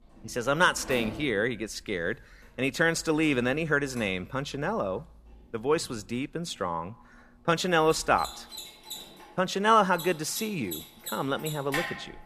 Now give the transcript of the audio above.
he says i'm not staying here he gets scared and he turns to leave and then he heard his name punchinello the voice was deep and strong punchinello stopped punchinello how good to see you come let me have a look at you